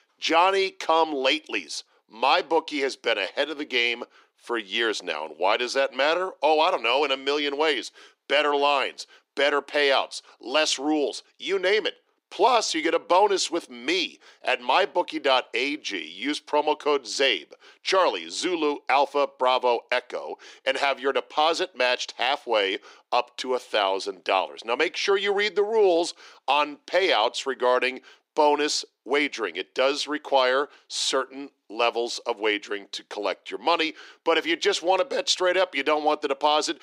Johnny, come, latelys. My bookie has been ahead of the game for years now. And why does that matter? Oh, I don't know. In a million ways. Better lines, better payouts, less rules, you name it. Plus, you get a bonus with me at mybookie.ag. Use promo code ZABE, Charlie, Zulu, Alpha, Bravo, Echo, and have your deposit matched halfway up to $1,000. Now, make sure you read the rules on payouts regarding. Bonus wagering. It does require certain levels of wagering to collect your money. But if you just want to bet straight up, you don't want the deposit,